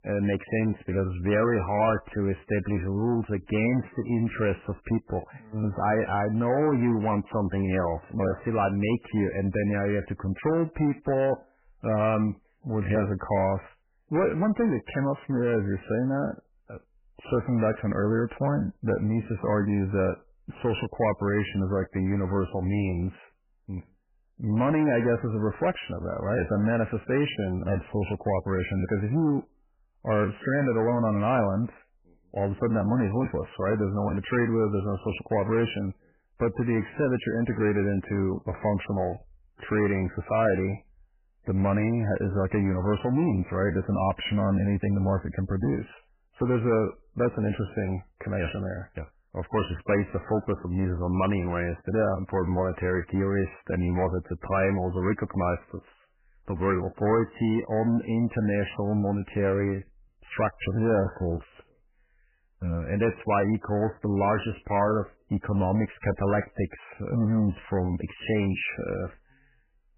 And It makes sense because it's very hard to establish rules against the interests of people. Mm-hmm. Because I, I know you want something else, but yeah. I still I make you, and then yeah, you have to control people, um, which yeah. has a cost. One thing that came up for me there, as you're saying that. Circling back to an earlier point, that Mises argues that social cooperation is like the universal means. Money, I guess, is a reflection of that, right? It's a manifestation of social cooperation because if you are stranded alone on an island, all of a sudden that money is worthless, right? There's no one to trade with, there's no social cooperation. But to the extent that you're integrated into a functional trading society, the money is like a universal means, right? It's an option on anything the market can produce. So there's a that's an interesting connection yeah. there. Yeah. Of course, explains the focus of Mises on money, where he's yeah. an important monetary theorist. And he was at the time also recognized as the world authority on international monetary structures, vessels. Yeah. Yeah. Uh, and that's why he calls the largest part of economics catalectics uh, mm-hmm. comes from exchange uh,